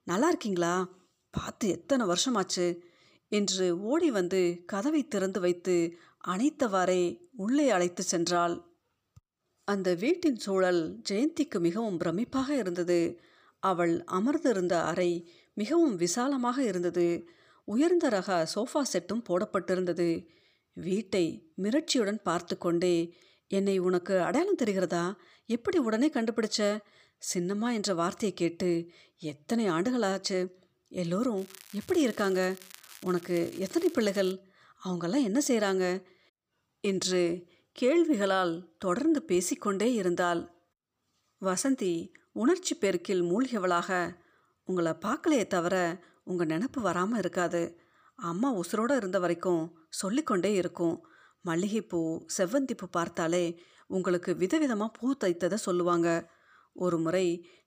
நல்லா இருக்கீங்களா பார்த்து எத்தனை வருஷமாச்சு என்று ஓடி வந்து கதவை திறந்து வைத்து அனைத்தவாறே உள்ளே அழைத்து சென்றாள் அந்த வீட்டின் சூழல் ஜெயந்திக்கு மிகவும் பிரமிப்பாக இருந்தது அவள் அமர்ந்திருந்த அறை மிகவும் விசாலமாக இருந்தது உயர்ந்த ரக சோஃபா செட்டும் போடப்பட்டிருந்தது வீட்டை மிரட்சியுடன் பார்த்து கொண்டே என்னை உனக்கு அடையாளம் தெரிகிறதா எப்படி உடனே கண்டுபிடிச்ச சின்னமா என்ற வார்த்தையை கேட்டு எத்தனை ஆண்டுகளாச்சு எல்லோரும் எப்படி இருக்காங்க உனக்கு எத்தனை பிள்ளைகள் அவங்கெல்லாம் என்ன செய்கிறாங்க என்று கேள்விகளால் தொடர்ந்து பேசிக்கொண்டே இருந்தாள் வசந்தி உணர்ச்சி பெருக்கில் மூழ்கியவளாக உங்களை பார்க்கலையே தவிர உங்க நினைப்பு வராம இருக்காது அம்மா உசுரோடு இருந்த வரைக்கும் சொல்லிக்கொண்டே இருக்கும் மல்லிகைப்பூ செவ்வந்தி பார்த்தாலே உங்களுக்கு விதவிதமாக பூ தைத்ததை சொல்லுவாங்க ஒரு முறை